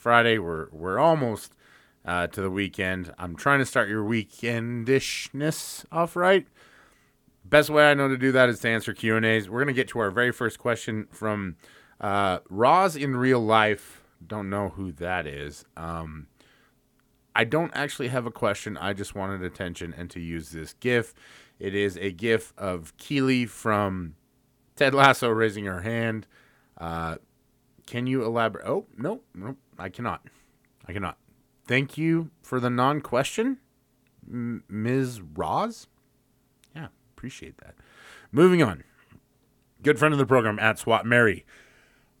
Friday. We're, we're almost uh, to the weekend. I'm trying to start your weekendishness off right. Best way I know to do that is to answer Q and A's. We're gonna to get to our very first question from uh, Roz in real life. Don't know who that is. Um, I don't actually have a question. I just wanted attention and to use this GIF. It is a GIF of Keely from Ted Lasso raising her hand. Uh, can you elaborate? Oh nope, nope. I cannot. I cannot. Thank you for the non-question, Ms. Roz. Appreciate that. Moving on. Good friend of the program at SWAT Mary.